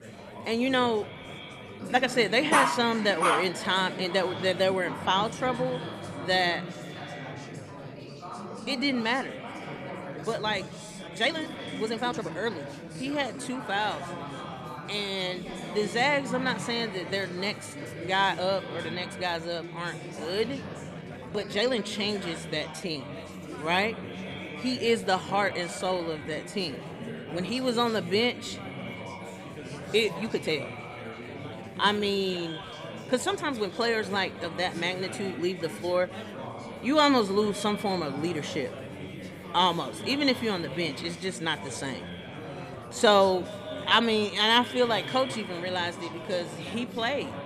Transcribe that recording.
And you know, like I said, they had some that were in time and that were they that, that were in foul trouble that it didn't matter. But like Jalen was in foul trouble early. He had two fouls and the zags i'm not saying that their next guy up or the next guys up aren't good but jalen changes that team right he is the heart and soul of that team when he was on the bench it you could tell i mean because sometimes when players like of that magnitude leave the floor you almost lose some form of leadership almost even if you're on the bench it's just not the same so i mean and i feel like coach even realized it because he played